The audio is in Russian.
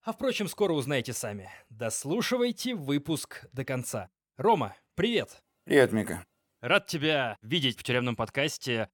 А впрочем, скоро узнаете сами. Дослушивайте выпуск до конца. Рома, привет! Привет, Мика. Рад тебя видеть в тюремном подкасте.